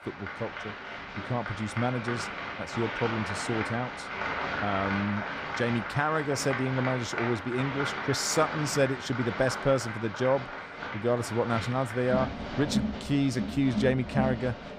football culture. If you can't produce managers, that's your problem to sort out. Um, Jamie Carragher said the England manager should always be English. Chris Sutton said it should be the best person for the job, regardless of what nationality they are. Richard Keyes accused Jamie Carragher